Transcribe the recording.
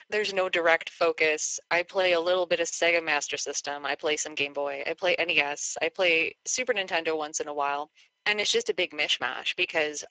there's no direct focus. I play a little bit of Sega Master System, I play some Game Boy, I play NES, I play Super Nintendo once in a while. And it's just a big mishmash because